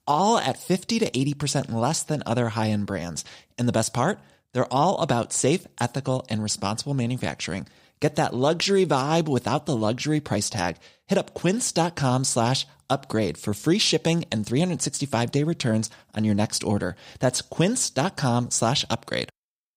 all at 50 to 80% less than other high-end brands. And the best part? They're all about safe, ethical, and responsible manufacturing. Get that luxury vibe without the luxury price tag. Hit up quince.com slash upgrade for free shipping and 365-day returns on your next order. That's quince.com slash upgrade.